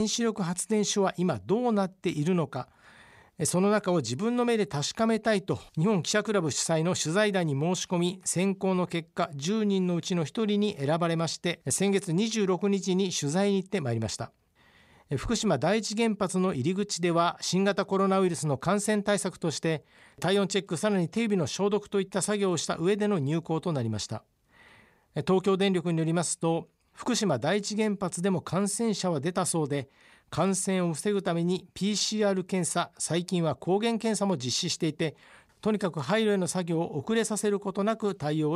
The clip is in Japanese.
子力発電所は今どうなっているのか、その中を自分の目で確かめたいと日本記者クラブ主催の取材団に申し込み、選考の結果10人のうちの1人に選ばれまして、先月26日に取材に行ってまいりました。福島第一原発の入り口では新型コロナウイルスの感染対策として体温チェックさらに手指の消毒といった作業をした上での入港となりました。東京電力によりますと、福島第一原発でも感染者は出たそうで、感染を防ぐために PCR 検査、最近は抗原検査も実施していて、とにかく配慮への作業を遅れさせることなく対応を